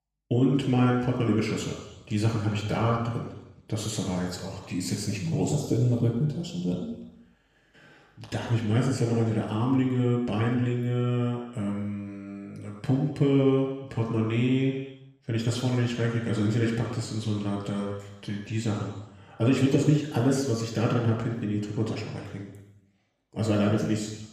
Und mein Portemonnaie mit Schlüssel. Die Sachen habe ich da drin. Das ist aber jetzt auch, die ist jetzt nicht Was groß. Hast du denn Rückentaschen drin? Da habe ich meistens dann noch entweder Armlinge, Beinlinge, ähm, eine Pumpe, Portemonnaie. Wenn ich das vorne nicht reinkriege. Also entweder ich packe das in so ein, da, die, die Sachen. Also ich würde das nicht alles, was ich da drin habe, hinten in die Trikotaschen reinkriegen. Also alleine finde ich es